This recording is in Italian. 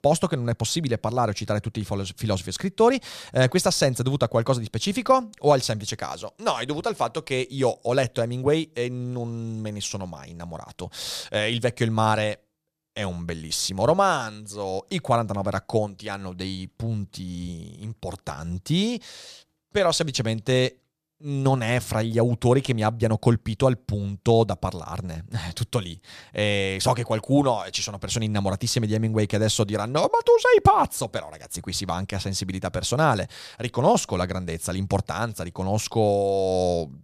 Posto che non è possibile parlare o citare tutti i filosofi e scrittori, eh, questa assenza è dovuta a qualcosa di specifico o al semplice caso? No, è dovuta al fatto che io ho letto Hemingway e non me ne sono mai innamorato. Eh, il Vecchio e il Mare è un bellissimo romanzo. I 49 racconti hanno dei punti importanti, però semplicemente. Non è fra gli autori che mi abbiano colpito al punto da parlarne. È tutto lì. E so che qualcuno, ci sono persone innamoratissime di Hemingway che adesso diranno, ma tu sei pazzo! Però ragazzi qui si va anche a sensibilità personale. Riconosco la grandezza, l'importanza, riconosco